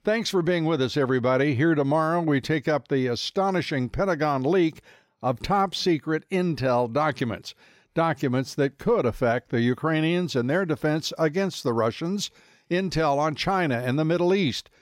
Thanks for being with us, everybody. Here tomorrow, we take up the astonishing Pentagon leak of top secret intel documents. Documents that could affect the Ukrainians and their defense against the Russians, intel on China and the Middle East